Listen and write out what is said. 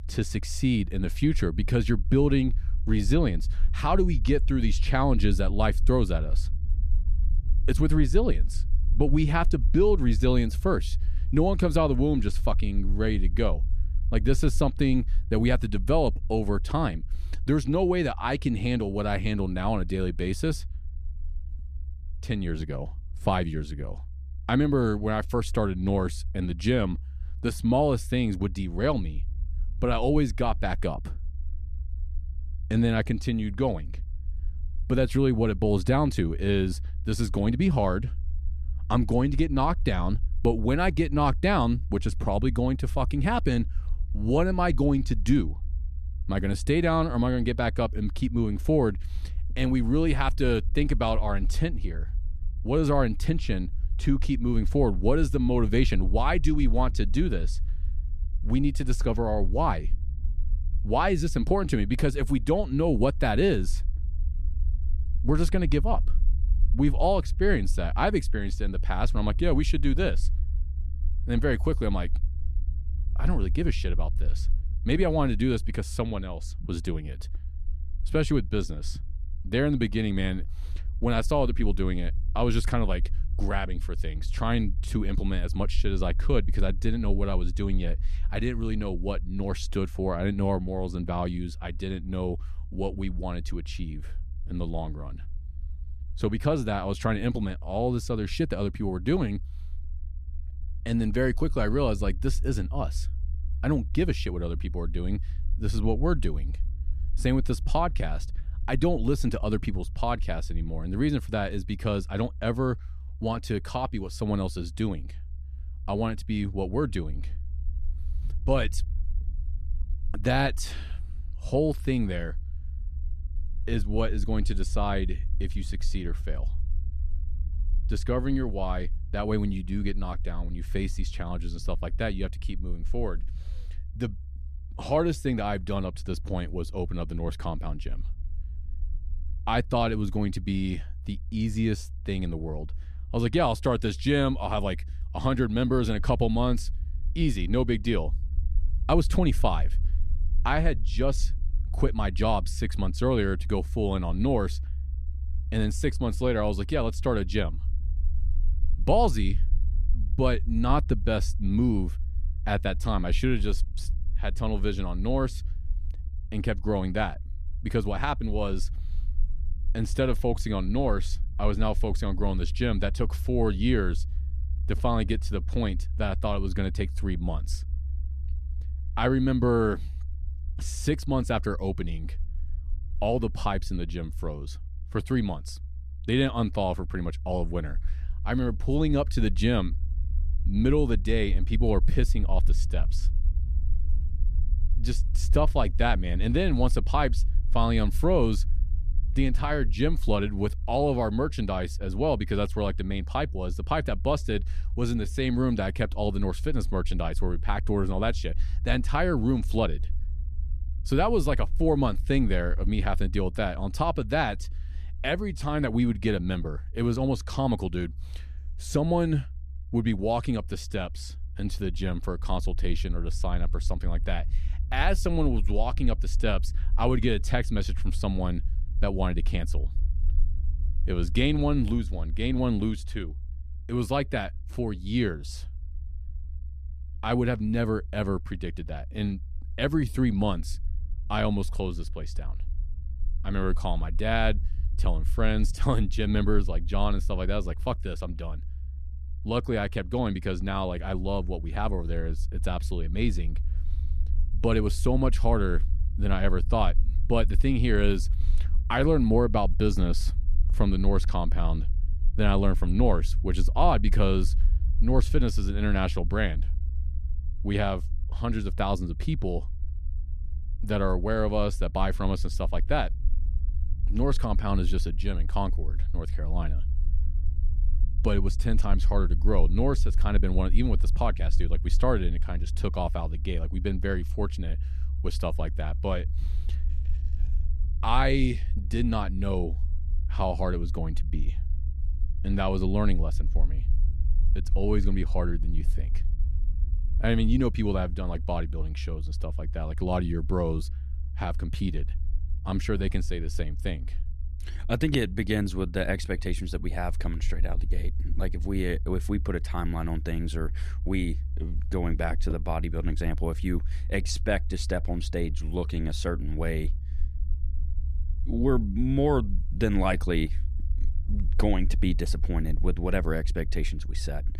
to succeed in the future because you're building resilience how do we get through these challenges that life throws at us it's with resilience, but we have to build resilience first. No one comes out of the womb just fucking ready to go. Like, this is something that we have to develop over time. There's no way that I can handle what I handle now on a daily basis. 10 years ago, five years ago. I remember when I first started Norse and the gym, the smallest things would derail me, but I always got back up. And then I continued going but that's really what it boils down to is this is going to be hard i'm going to get knocked down but when i get knocked down which is probably going to fucking happen what am i going to do am i going to stay down or am i going to get back up and keep moving forward and we really have to think about our intent here what is our intention to keep moving forward what is the motivation why do we want to do this we need to discover our why why is this important to me because if we don't know what that is we're just gonna give up. We've all experienced that. I've experienced it in the past when I'm like, Yeah, we should do this. And then very quickly I'm like, I don't really give a shit about this. Maybe I wanted to do this because someone else was doing it. Especially with business. There in the beginning, man, when I saw other people doing it, I was just kind of like grabbing for things, trying to implement as much shit as I could because I didn't know what I was doing yet. I didn't really know what Norse stood for. I didn't know our morals and values. I didn't know what we wanted to achieve. In the long run. So, because of that, I was trying to implement all this other shit that other people were doing. And then very quickly, I realized, like, this isn't us. I don't give a shit what other people are doing. This is what we're doing. Same with this podcast. I don't listen to other people's podcasts anymore. And the reason for that is because I don't ever want to copy what someone else is doing, I want it to be what we're doing. But that whole thing there, is what is going to decide if you succeed or fail. Discovering your why, that way, when you do get knocked down, when you face these challenges and stuff like that, you have to keep moving forward. The hardest thing that I've done up to this point was open up the North Compound Gym. I thought it was going to be the easiest thing in the world. I was like, yeah, I'll start this gym. I'll have like 100 members in a couple months. Easy, no big deal. I was 25. I had just Quit my job six months earlier to go full in on Norse. And then six months later, I was like, yeah, let's start a gym. Ballsy, but not the best move at that time. I should have just had tunnel vision on Norse and kept growing that. Because what happened was instead of focusing on Norse, I was now focusing on growing this gym that took four years to finally get to the point that I thought it was going to take three months. I remember. Six months after opening, all the pipes in the gym froze for three months. They didn't unfall for pretty much all of winter. I remember pulling up to the gym middle of the day and people were pissing off the steps. Just stuff like that, man. And then once the pipes finally unfroze, the entire gym flooded with all of our merchandise as well because that's where like the main pipe was. The pipe that busted was in the same room that I kept all the Norse Fitness merchandise where we packed orders and all that shit. The entire room flooded. So that was like a four month thing there of me having to deal with that. On top of that, every time that we would get a member, it was almost comical, dude. Someone would be walking up the steps into the gym for a consultation or to sign up or something like that. As someone was walking up the steps, I would get a text message from someone that wanted to cancel. It was gain one, lose one, gain one, lose two. It was like that for years. I would have never, ever predicted that. And every three months, i almost closed this place down i remember calling my dad telling friends telling gym members like john and stuff like that i was like fuck this i'm done luckily i kept going because now like i love what we have over there it's it's absolutely amazing but it was so much harder than i ever thought but the thing here is i learned more about business from the norse compound than i learned from norse which is odd because norse fitness is an international brand we have hundreds of thousands of people that are aware of us, that buy from us, and stuff like that. Norse Compound is just a gym in Concord, North Carolina. But it was 10 times harder to grow. Norse has kind of been one, of, even with this podcast, dude, like we started and it kind of just took off out of the gate. Like we've been very fortunate with stuff like that. But I did not know how hard it was going to be. And that was a learning lesson for me. It's always going to be harder than you think i mean you know people that have done like bodybuilding shows and stuff like that like a lot of your bros have competed i'm sure they can say the same thing i think it begins with the expectations that we have coming straight out the gate like if we if we put a timeline on things or we going back to the bodybuilding example if you expect to step on stage looking a certain way we're more than likely Going to be disappointed with whatever expectations we set,